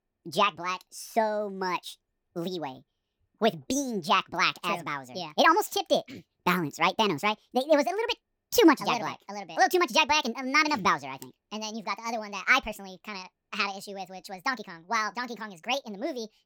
Jack Black so much leeway with being Jack Black True. as Bowser. Yeah. It almost tipped it. Balance, right? Thanos, right? It they, they was a little bit too much a Jack Black. Bit, a little bit. A little too much Jack Black and not enough Bowser, I think. And then you've got the other one that I personally kind of had an issue with, which was Donkey Kong. While Donkey Kong is great in the movie,